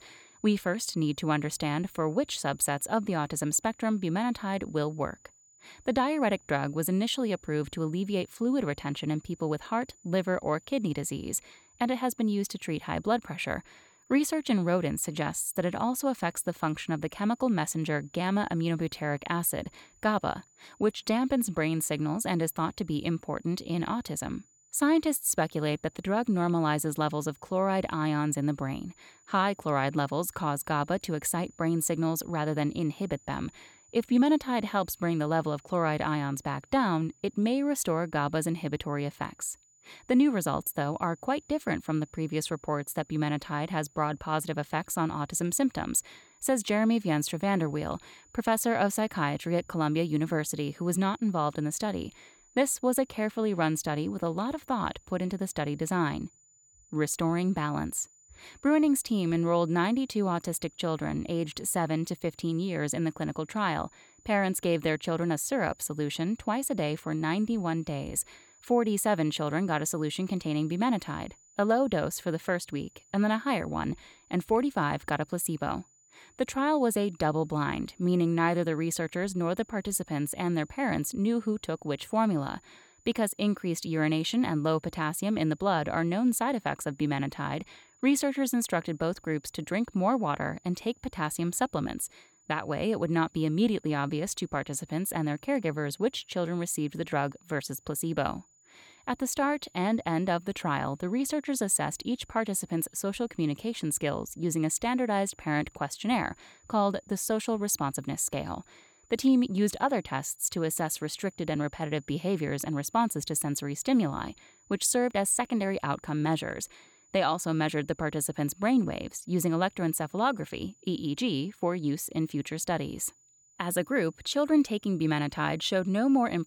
We first need to understand for which subsets of the autism spectrum bumenitide will work. The diuretic drug was initially approved to alleviate fluid retention in people with heart, liver, or kidney disease, and it has been used to treat high blood pressure. Research in rodents suggests that it also affects the function of the chemical messenger gamma-aminobutyric acid (GABA), which dampens brain signals and is thought to be important in autism. Scientists speculate that the drug normalizes levels of chloride ions in the brain. High chloride levels cause GABA to excite brain signals rather than inhibit them. If bumenotide helps bring the level of chloride ions back down, it may restore GABA's inhibitory effects. The new results, though, are quite different from the previous reports that bumenitide has broad positive effects on autism symptoms, says Jeremy Vienstra professor of psychiatry at Columbia University, who was not involved in the study. This was a carefully run study with a lot of thought put into the study design. Restoring balance. Bruning's team enrolled 92 autistic children aged 7 to 15 years in the clinical trial. Parents gave their children a syrup solution twice a day for 91 days. 47 children got a solution containing bemetatide, a low dose for the first week and then a higher one, and 45 got a placebo. The trial was a double blind, meaning neither the researchers nor the participants and their parents knew who took which formula. Because increased urination and low potassium in the blood are known side effects of bumenitide, researchers instructed both groups to drink more water and take potassium supplements. That way, it would not be immediately obvious to participants and their caregivers which children received the drug versus placebo. At the start and end of the trial, the researchers assessed each participant's social communication skills using a standardized parent questionnaire called the Social Responsiveness Scale. The team used other tests to assess restricted and repetitive behaviors and responses to sensory stimuli, which served as secondary outcome measures. They also measured the participants' brainwaves using electroencephalography (EEG) for use in future studies. As a group, children taking bumenitide showed no more